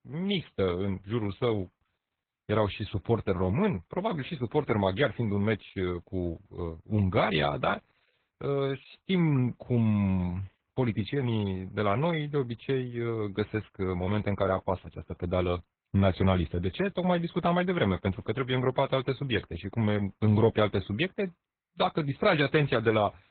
mixtă. În jurul său erau și suporteri români, probabil și suporteri maghiari, fiind un meci cu uh, Ungaria, dar uh, știm cum politicienii de la noi de obicei uh, găsesc uh, momente în care apasă această pedală naționaliste. De ce? Tocmai discutam mai devreme, pentru că trebuie îngropate alte subiecte. Și cum îngropi alte subiecte? Dacă distragi atenția de la